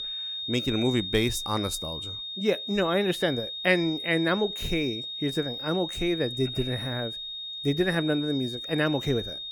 making a movie based on nostalgia yeah no i understand that and and i'm okay here's the thing i'm okay that they didn't have they didn't have none of the music and i'm okay with that